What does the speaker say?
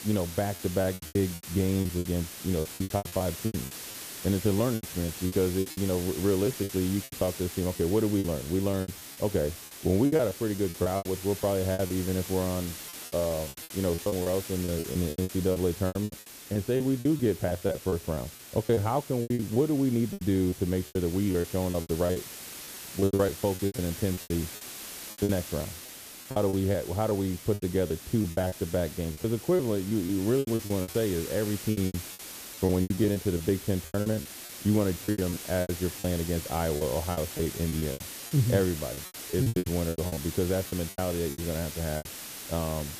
you know back to back big games against you know two top five teams. And it's a learning experience because it, you know r- realistically you could talk to this team, okay, what did we learn? We learned, okay, when we got a pretty good crowd, which we'll probably have even if we're on um, you know somewhere else in the in the NCAA tournament and say we do get past that first round okay how can we what do we need to do to make sure that we are showing up the right with the right focus and intensity the next round how do we have, how do we put together two back-to-back games because equivalent you, you really what you want to say is every team from when you get into the big ten tournament you want to treat them as you're playing against iowa ohio state indiana mm-hmm. everybody is, mm-hmm. is win or go home because that's the mentality that you're going to have to have um,